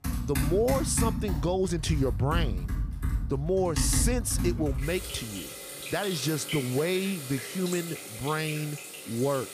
the more something goes into your brain, the more sense it will make to you. That is just the way the human brain